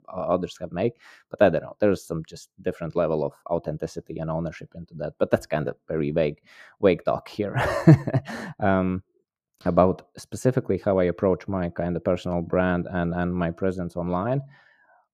uh, others have made but i don't know there's some just different level of authenticity and ownership into that but that's kind of very vague vague talk here um, about specifically how i approach my kind of personal brand and and my presence online